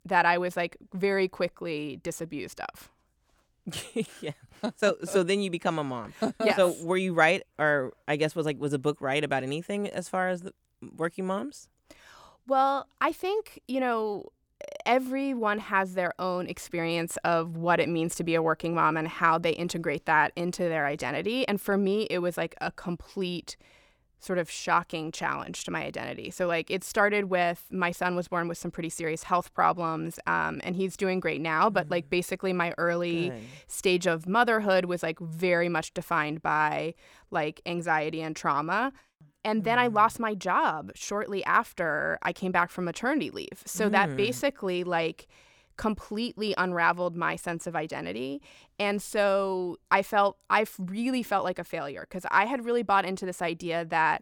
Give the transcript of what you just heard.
that I was like very quickly disabused of. yeah. So so then you become a mom. Yes. So were you right or I guess was like was a book right about anything as far as the working moms? Well, I think, you know, everyone has their own experience of what it means to be a working mom and how they integrate that into their identity. And for me, it was like a complete sort of shocking challenge to my identity. So, like it started with my son was born with some pretty serious health problems, um, and he's doing great now. But mm-hmm. like basically, my early Dang. stage of motherhood was like very much defined by like anxiety and trauma and then mm. i lost my job shortly after i came back from maternity leave so mm. that basically like completely unraveled my sense of identity and so i felt i really felt like a failure cuz i had really bought into this idea that